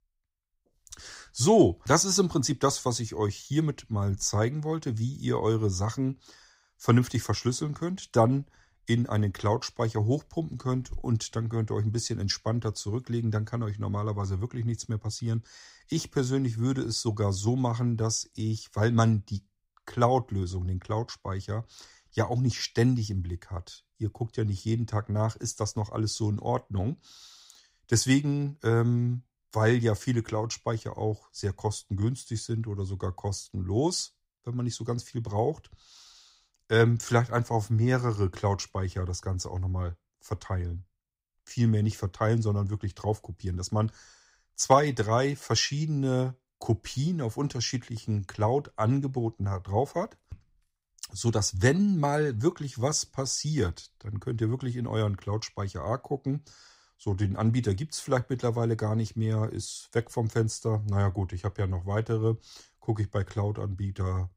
So, das ist im Prinzip das, was ich euch hiermit mal zeigen wollte, wie ihr eure Sachen vernünftig verschlüsseln könnt. Dann in einen Cloud-Speicher hochpumpen könnt und dann könnt ihr euch ein bisschen entspannter zurücklegen, dann kann euch normalerweise wirklich nichts mehr passieren. Ich persönlich würde es sogar so machen, dass ich, weil man die Cloud-Lösung, den Cloud-Speicher, ja auch nicht ständig im Blick hat. Ihr guckt ja nicht jeden Tag nach, ist das noch alles so in Ordnung. Deswegen, weil ja viele Cloud-Speicher auch sehr kostengünstig sind oder sogar kostenlos, wenn man nicht so ganz viel braucht, Vielleicht einfach auf mehrere Cloud-Speicher das Ganze auch nochmal verteilen. Vielmehr nicht verteilen, sondern wirklich drauf kopieren, dass man zwei, drei verschiedene Kopien auf unterschiedlichen Cloud-Angeboten hat, drauf hat. So dass wenn mal wirklich was passiert, dann könnt ihr wirklich in euren Cloud-Speicher A gucken. So, den Anbieter gibt es vielleicht mittlerweile gar nicht mehr, ist weg vom Fenster. Naja gut, ich habe ja noch weitere. Gucke ich bei Cloud-Anbieter